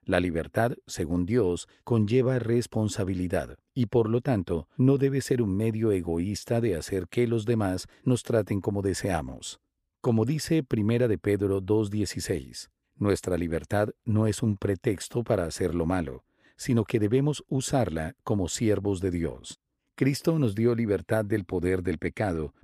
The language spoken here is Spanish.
La libertad, según Dios, conlleva responsabilidad y por lo tanto no debe ser un medio egoísta de hacer que los demás nos traten como deseamos. Como dice Primera de Pedro 2.16, nuestra libertad no es un pretexto para hacer lo malo sino que debemos usarla como siervos de Dios. Cristo nos dio libertad del poder del pecado